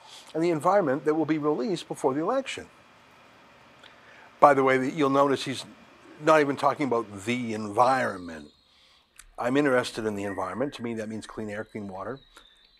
and the environment that will be released before the election. By the way, you'll notice he's not even talking about the environment. I'm interested in the environment. To me, that means clean air, clean water.